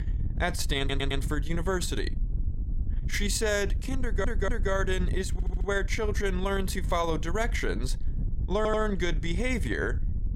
at Stanford University. She said, Kindergarten is where children learn to follow directions. Learn good behavior,